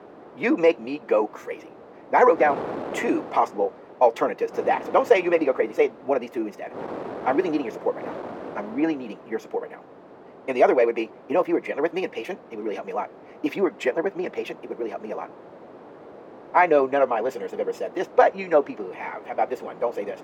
You make me go crazy. Now, I wrote down two possible alternatives to that. So don't say you make me go crazy. Say one of these two instead. I'm really needing your support right now. I'm really needing your support right now. And the other way would be, you know, if you were gentler with me and patient, it would really help me a lot. If you were gentler with me and patient, it would really help me a lot. I know none of my listeners have ever said this, but you know, people who have. How about this one? Don't say this.